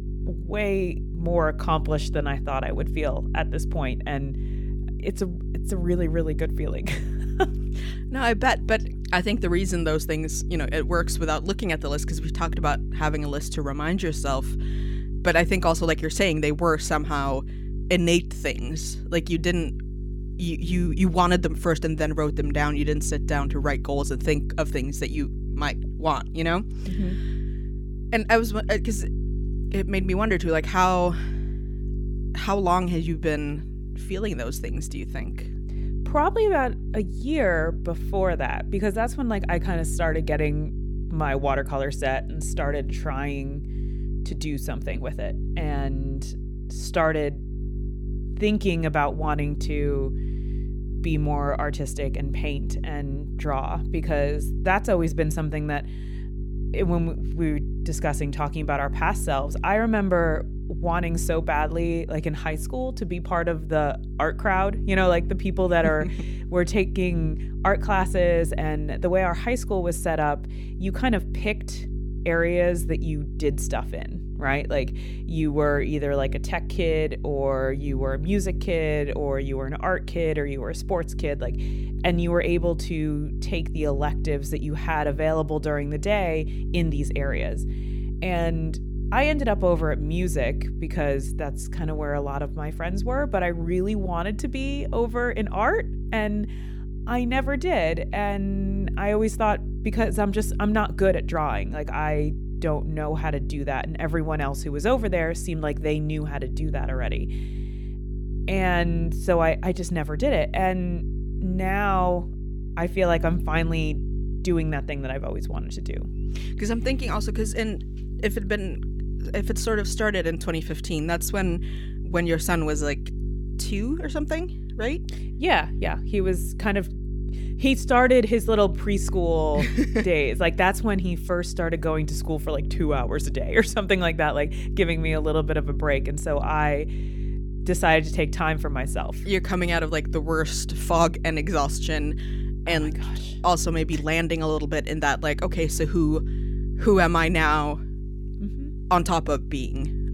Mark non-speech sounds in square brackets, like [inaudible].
way more accomplished than I thought I would feel at this point. And it's a it's a really, really good feeling. [laughs] no, I bet, but I think the reason those things, you know, it works without looking at the list, because we've talked about having a list to remind yourself. But I think also like you're saying, they were somehow innate things. Like you didn't you, you, you wanted them first and then wrote them down you didn't sit down to write goals and think of things that you might want you know mm-hmm. and i was because it made me wonder too like how how long had you been feeling those things do you think probably about a year before that because that's when like i kind of started getting my watercolor set and started trying to do something with it and started thinking about wanting to be more artistic and paint and draw because that's always been something that when we were discussing talking about our past selves i remember wanting so badly like in high school to be part of the art crowd you know like the people that are [laughs] were taking art classes and the way our high school was set up you kind of picked Areas that you did stuff in, right? Like you were either like a tech kid or you were a music kid or you were an art kid or you were a sports kid, like, and you were able to take the electives that you had available during the day in these areas. And I ended up over at music because that's kind of where a lot of my friends were, but I really wanted to be over in art and I never did. And I always thought, because I'm just I'm not good at drawing like I don't know how to do that and everyone else who was over there seemed like they knew how to do that already. And so I I just never did it and now I feel like I'm finally doing that thing that I've always wanted to do. Cuz I'm thinking also cuz in if it'd been if it sort of started in 2015. That's when when your son was like 2 or something, right? Yeah, yeah, he was kind of he started his little preschool [laughs] days. Like that's when he first started going to school for like 2 hours a day or something like that, like giving me a little bit of a break and so I decided to take time for myself. You're coming out of like the worst fog and exhaustion and oh also maybe landing a little bit in that like okay, so who who am I now mm-hmm. on top of being